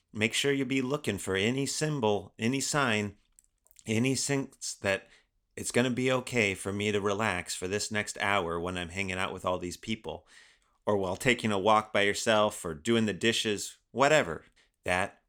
make sure you be looking for any symbol, any sign, any sense that it's going to be okay for me to relax for this next hour when I'm hanging out with all these people or while taking a walk by yourself or doing the dishes, whatever. That